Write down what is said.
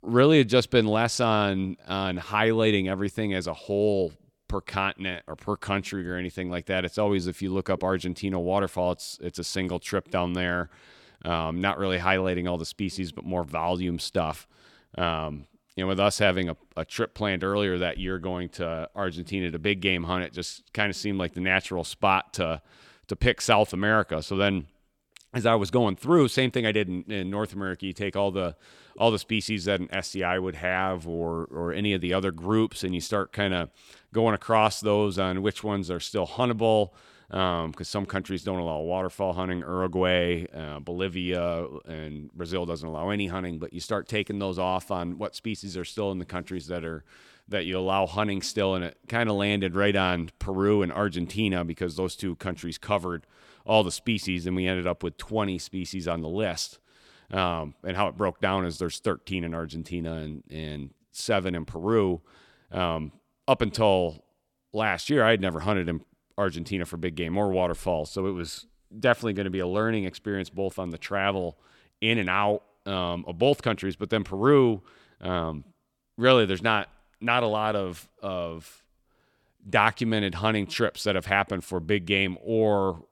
really had just been less on on highlighting everything as a whole per continent or per country or anything like that. It's always if you look up Argentina waterfall, it's it's a single trip down there. Um, not really highlighting all the species, but more volume stuff. Um, you know, with us having a, a trip planned earlier that year going to Argentina to big game hunt, it just kinda seemed like the natural spot to to pick South America. So then, as I was going through, same thing I did in, in North America. You take all the all the species that an SCI would have, or or any of the other groups, and you start kind of going across those on which ones are still huntable, because um, some countries don't allow waterfall hunting. Uruguay, uh, Bolivia, and Brazil doesn't allow any hunting. But you start taking those off on what species are still in the countries that are that you allow hunting still and it kind of landed right on peru and argentina because those two countries covered all the species and we ended up with 20 species on the list um, and how it broke down is there's 13 in argentina and, and 7 in peru um, up until last year i had never hunted in argentina for big game or waterfalls so it was definitely going to be a learning experience both on the travel in and out um, of both countries but then peru um, really there's not not a lot of, of documented hunting trips that have happened for big game or